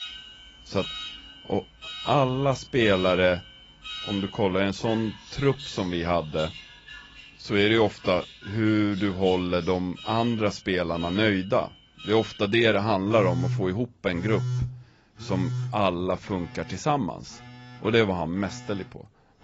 Så att och alla spelare, om du kollar en sån trupp som vi hade, så är det ju ofta hur du håller de andra spelarna nöjda. Det är ofta det det handlar om, att få ihop en grupp som alla funkar tillsammans. Och det var han mästerlig på.